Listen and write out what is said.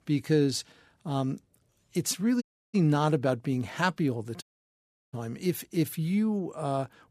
because um, it's really not about being happy all the time. If, if you uh,